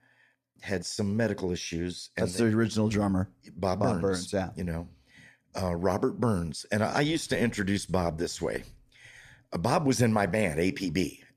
had some medical issues. That's the they, original drummer, Bob, Bob Burns, Burns. Yeah. You know, uh, Robert Burns. And I, I used to introduce Bob this way uh, Bob was in my band, APB.